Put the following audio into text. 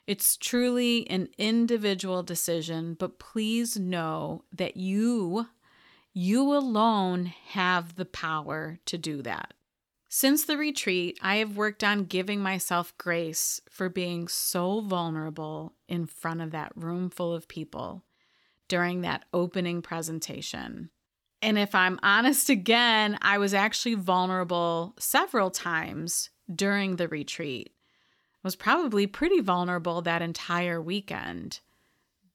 It's truly an individual decision, but please know that you, you alone have the power to do that. Since the retreat, I have worked on giving myself grace for being so vulnerable in front of that room full of people during that opening presentation. And if I'm honest again, I was actually vulnerable several times during the retreat. Was probably pretty vulnerable that entire weekend,